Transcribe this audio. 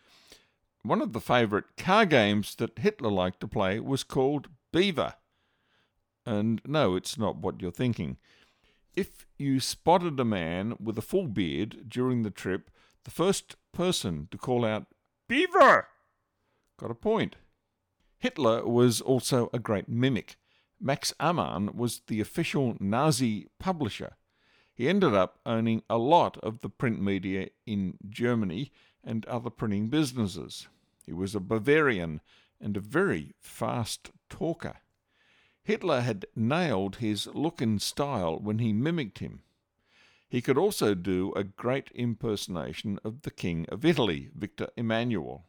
One of the favourite car games that Hitler liked to play was called Beaver. And no, it's not what you're thinking if you spotted a man with a full beard during the trip the first person to call out beaver. got a point. hitler was also a great mimic max amann was the official nazi publisher he ended up owning a lot of the print media in germany and other printing businesses he was a bavarian and a very fast talker. Hitler had nailed his look and style when he mimicked him. He could also do a great impersonation of the King of Italy, Victor Emmanuel.